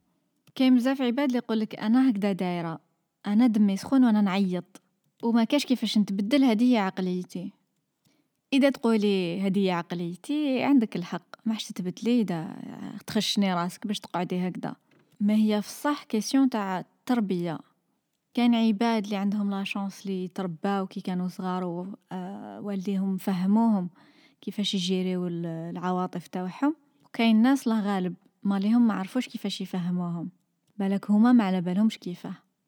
كاين بزاف عباد ليقولك انا هكذا دايره انا دمي سخون وانا نعيط وما كاش كيفاش نتبدل هدية عقليتي اذا تقولي هدي عقليتي عندك الحق ما حش اذا تخشني راسك باش تقعدي هكذا ما هي في الصح كيسيون تاع التربيه كان عباد اللي عندهم لا شانس لي ترباو كي كانوا صغار ووالديهم فهموهم كيفاش يجيريو العواطف تاعهم وكاين ناس لا غالب ما هم ما عرفوش كيفاش يفهموهم بالك هما ما على بالهمش كيفاه